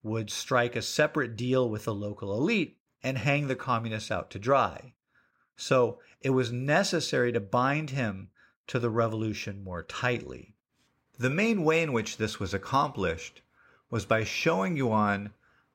would strike a separate deal with the local elite and hang the communists out to dry. So it was necessary to bind him to the revolution more tightly. The main way in which this was accomplished was by showing Yuan.